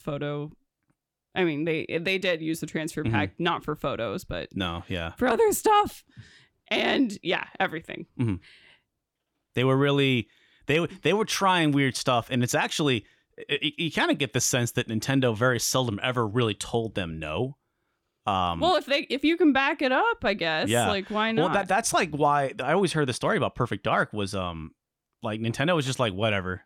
photo. I mean, they they did use the transfer mm-hmm. pack not for photos, but no, yeah, for other stuff, and yeah, everything. Mm-hmm. They were really they they were trying weird stuff, and it's actually it, you kind of get the sense that Nintendo very seldom ever really told them no. Um, well, if they if you can back it up, I guess yeah. like why not? Well, that, that's like why I always heard the story about Perfect Dark was um like nintendo was just like whatever